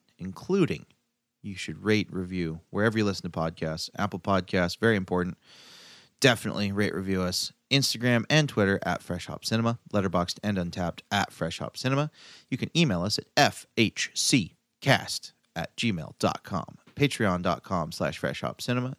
including you should rate review wherever you listen to podcasts. Apple Podcasts, very important. Definitely rate review us. Instagram and Twitter at Fresh Hop Cinema. Letterboxd and Untapped at Fresh Hop Cinema. You can email us at FHCCast at gmail.com. Patreon.com slash Fresh Cinema